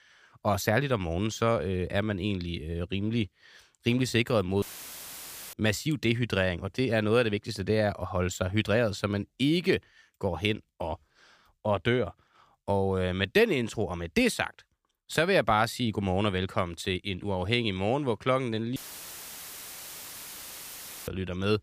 og særligt om morgenen, så øh, er man egentlig øh, rimelig, rimelig sikret mod massiv dehydrering, og det er noget af det vigtigste, det er at holde sig hydreret, så man ikke går hen og og dør. Og med den intro og med det sagt, så vil jeg bare sige godmorgen og velkommen til en uafhængig morgen, hvor klokken den lige sidder og lytter med